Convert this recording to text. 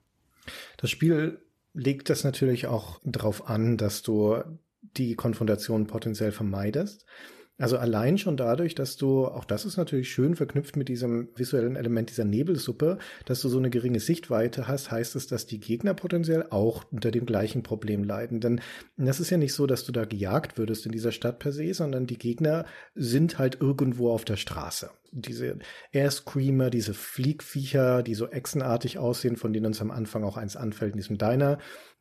Das Spiel legt das natürlich auch darauf an, dass du die Konfrontation potenziell vermeidest. Also allein schon dadurch, dass du, auch das ist natürlich schön verknüpft mit diesem visuellen Element dieser Nebelsuppe, dass du so eine geringe Sichtweite hast, heißt es, dass die Gegner potenziell auch unter dem gleichen Problem leiden. Denn das ist ja nicht so, dass du da gejagt würdest in dieser Stadt per se, sondern die Gegner sind halt irgendwo auf der Straße. Diese Air-Screamer, diese Fliegviecher, die so echsenartig aussehen, von denen uns am Anfang auch eins anfällt, in diesem Diner.